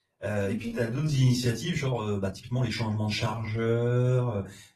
euh, et puis tu as d'autres initiatives, genre euh, bah, typiquement les changements de chargeurs,